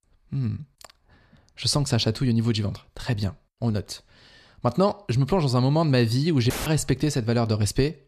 hmm. Je sens que ça chatouille au niveau du ventre. Très bien. On note. Maintenant, je me plonge dans un moment de ma vie où je n'ai respecté cette valeur de respect.